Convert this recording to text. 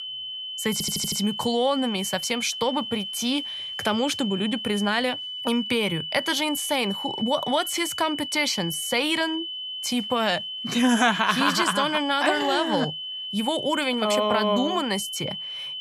с этими клонами и со всем, чтобы прийти к тому, чтобы люди признали империю. Это же insane. Who, what's his competition? Satan, Типа... He's just on another level. Его уровень вообще oh. продуманности